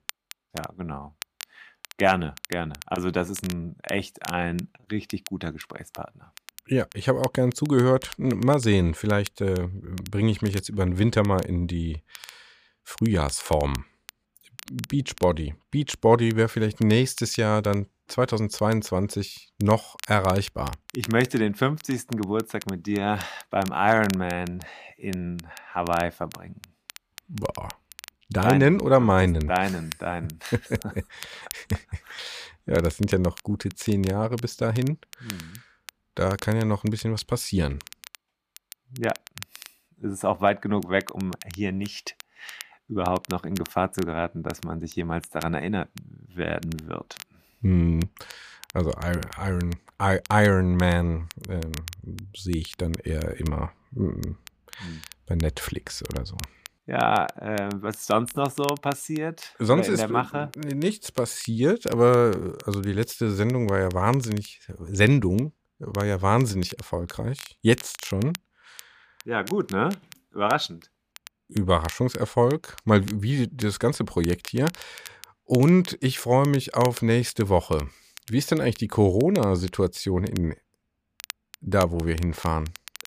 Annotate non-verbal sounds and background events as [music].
Ja, genau. Gerne, gerne. Also, das ist ein, echt ein richtig guter Gesprächspartner. Ja, ich habe auch gern zugehört. Mal sehen, vielleicht äh, bringe ich mich jetzt über den Winter mal in die Frühjahrsform. Beachbody. Beachbody wäre vielleicht nächstes Jahr, dann 2022, noch erreichbar. Ich möchte den 50. Geburtstag mit dir beim Ironman in Hawaii verbringen. Boah. Deinen, deinen oder meinen? Deinen, deinen. [laughs] ja, das sind ja noch gute zehn Jahre bis dahin. Mhm. Da kann ja noch ein bisschen was passieren. Ja, es ist auch weit genug weg, um hier nicht überhaupt noch in Gefahr zu geraten, dass man sich jemals daran erinnert werden wird. Mhm. Also Iron, Iron, Iron Man äh, sehe ich dann eher immer mhm. Mhm. bei Netflix oder so. Ja, was ist sonst noch so passiert? Sonst in ist der Mache? nichts passiert, aber also die letzte Sendung war ja wahnsinnig Sendung war ja wahnsinnig erfolgreich. Jetzt schon. Ja, gut, ne? Überraschend. Überraschungserfolg. Mal wie das ganze Projekt hier. Und ich freue mich auf nächste Woche. Wie ist denn eigentlich die Corona-Situation in da, wo wir hinfahren?